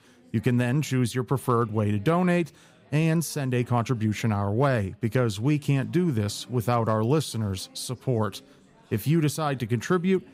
You can then choose your preferred way to donate and send a contribution our way because we can't do this without our listeners' support. If you decide to contribute,